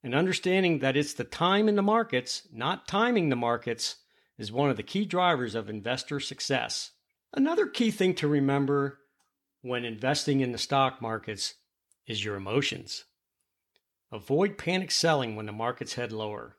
and understanding that it's the time in the markets, not timing the markets, is one of the key drivers of investor success. Another key thing to remember when investing in the stock markets is your emotions. Avoid panic selling when the market's head lower.